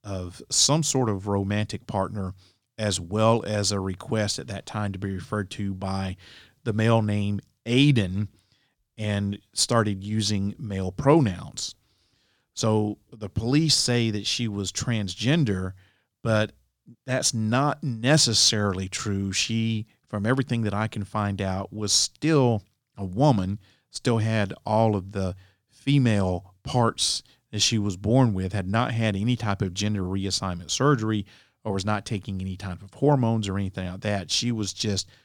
of some sort of romantic partner, as well as a request at that time to be referred to by the male name Aiden and started using male pronouns. So, the police say that she was transgender, but that's not necessarily true. She, from everything that I can find out, was still a woman, still had all of the female parts that she was born with, had not had any type of gender reassignment surgery, or was not taking any type of hormones or anything like that. She was just